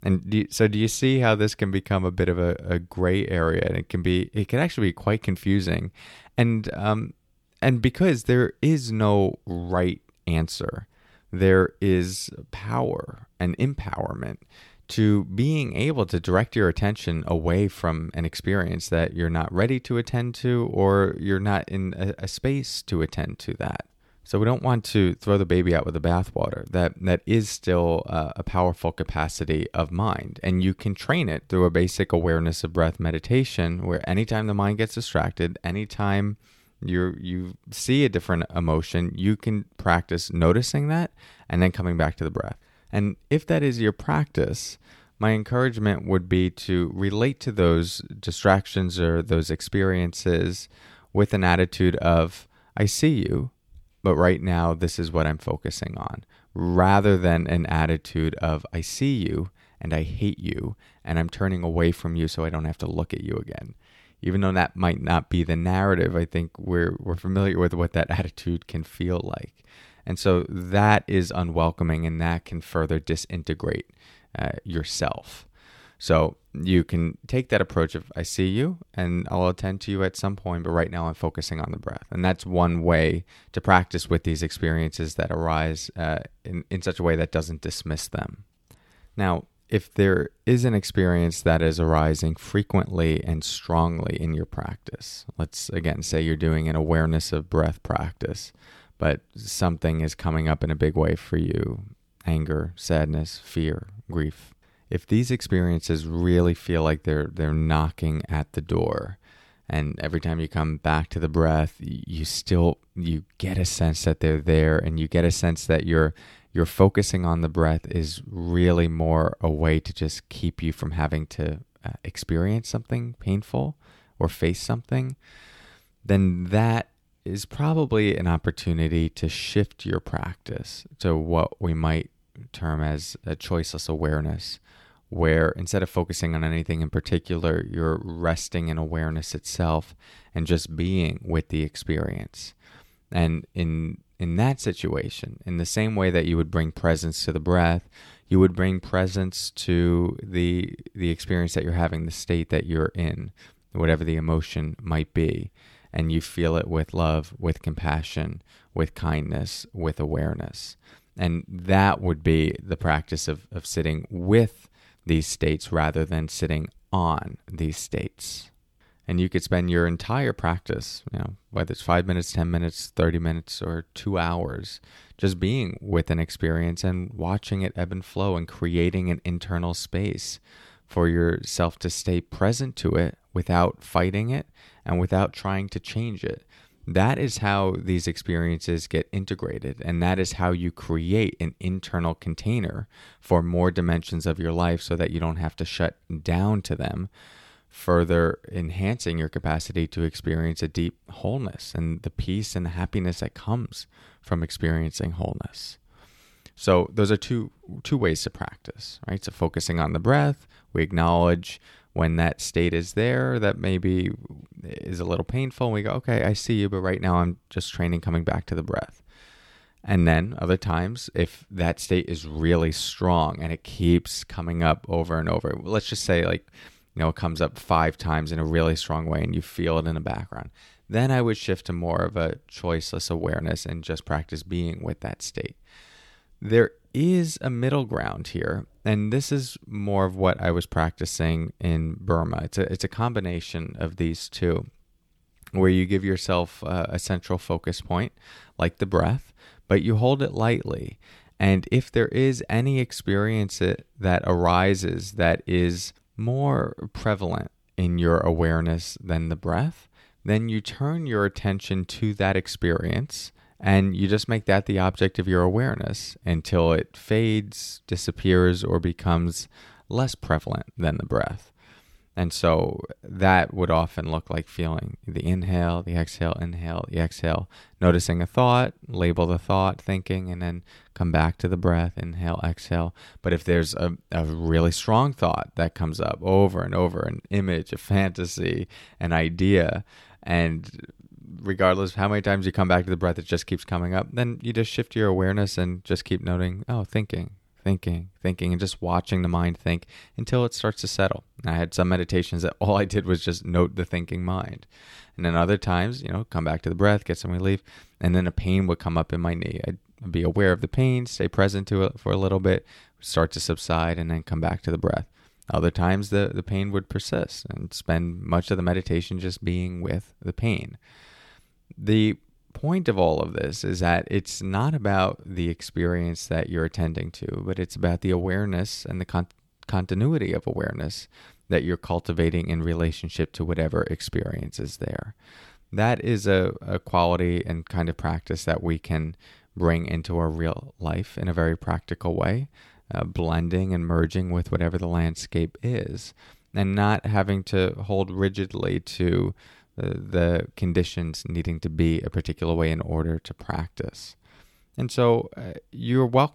And so, do you see how this can become a bit of a a gray area, and it can be, it can actually be quite confusing, and um, and because there is no right answer, there is power and empowerment to being able to direct your attention away from an experience that you're not ready to attend to, or you're not in a, a space to attend to that. So, we don't want to throw the baby out with the bathwater. That, that is still a, a powerful capacity of mind. And you can train it through a basic awareness of breath meditation, where anytime the mind gets distracted, anytime you're, you see a different emotion, you can practice noticing that and then coming back to the breath. And if that is your practice, my encouragement would be to relate to those distractions or those experiences with an attitude of, I see you but right now this is what i'm focusing on rather than an attitude of i see you and i hate you and i'm turning away from you so i don't have to look at you again even though that might not be the narrative i think we're we're familiar with what that attitude can feel like and so that is unwelcoming and that can further disintegrate uh, yourself so you can take that approach of, I see you and I'll attend to you at some point, but right now I'm focusing on the breath. And that's one way to practice with these experiences that arise uh, in, in such a way that doesn't dismiss them. Now, if there is an experience that is arising frequently and strongly in your practice, let's again say you're doing an awareness of breath practice, but something is coming up in a big way for you anger, sadness, fear, grief if these experiences really feel like they're they're knocking at the door and every time you come back to the breath, you still, you get a sense that they're there and you get a sense that you're, you're focusing on the breath is really more a way to just keep you from having to experience something painful or face something, then that is probably an opportunity to shift your practice to what we might term as a choiceless awareness where instead of focusing on anything in particular you're resting in awareness itself and just being with the experience and in in that situation in the same way that you would bring presence to the breath you would bring presence to the the experience that you're having the state that you're in whatever the emotion might be and you feel it with love with compassion with kindness with awareness and that would be the practice of of sitting with these states rather than sitting on these states and you could spend your entire practice you know whether it's 5 minutes 10 minutes 30 minutes or 2 hours just being with an experience and watching it ebb and flow and creating an internal space for yourself to stay present to it without fighting it and without trying to change it that is how these experiences get integrated and that is how you create an internal container for more dimensions of your life so that you don't have to shut down to them further enhancing your capacity to experience a deep wholeness and the peace and the happiness that comes from experiencing wholeness so those are two two ways to practice right so focusing on the breath we acknowledge when that state is there that maybe is a little painful and we go okay i see you but right now i'm just training coming back to the breath and then other times if that state is really strong and it keeps coming up over and over let's just say like you know it comes up five times in a really strong way and you feel it in the background then i would shift to more of a choiceless awareness and just practice being with that state there is a middle ground here, and this is more of what I was practicing in Burma. It's a, it's a combination of these two, where you give yourself a, a central focus point, like the breath, but you hold it lightly. And if there is any experience that arises that is more prevalent in your awareness than the breath, then you turn your attention to that experience. And you just make that the object of your awareness until it fades, disappears, or becomes less prevalent than the breath. And so that would often look like feeling the inhale, the exhale, inhale, the exhale, noticing a thought, label the thought, thinking, and then come back to the breath, inhale, exhale. But if there's a, a really strong thought that comes up over and over an image, a fantasy, an idea, and Regardless of how many times you come back to the breath, it just keeps coming up. Then you just shift your awareness and just keep noting, oh, thinking, thinking, thinking, and just watching the mind think until it starts to settle. I had some meditations that all I did was just note the thinking mind. And then other times, you know, come back to the breath, get some relief, and then a pain would come up in my knee. I'd be aware of the pain, stay present to it for a little bit, start to subside, and then come back to the breath. Other times, the, the pain would persist and spend much of the meditation just being with the pain. The point of all of this is that it's not about the experience that you're attending to, but it's about the awareness and the con- continuity of awareness that you're cultivating in relationship to whatever experience is there. That is a, a quality and kind of practice that we can bring into our real life in a very practical way, uh, blending and merging with whatever the landscape is, and not having to hold rigidly to. The conditions needing to be a particular way in order to practice. And so uh, you're